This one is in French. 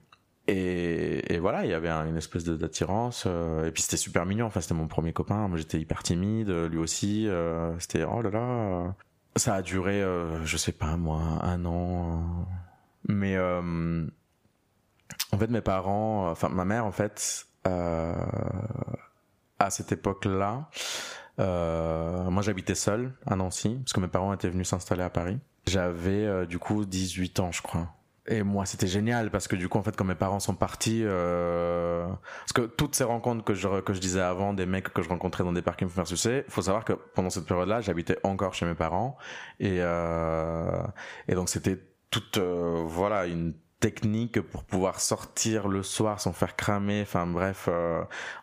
Et, et voilà, il y avait une espèce d'attirance. Et puis c'était super mignon, enfin c'était mon premier copain, moi j'étais hyper timide, lui aussi. C'était, oh là là, ça a duré, je sais pas moi, un an. Mais euh, en fait mes parents, enfin ma mère en fait, euh, à cette époque-là, euh, moi j'habitais seul à Nancy, parce que mes parents étaient venus s'installer à Paris. J'avais euh, du coup 18 ans je crois. Et moi, c'était génial parce que du coup, en fait, quand mes parents sont partis, euh... parce que toutes ces rencontres que je que je disais avant, des mecs que je rencontrais dans des parkings pour faire succès, faut savoir que pendant cette période-là, j'habitais encore chez mes parents, et euh... et donc c'était toute euh, voilà une technique pour pouvoir sortir le soir sans faire cramer. Enfin bref,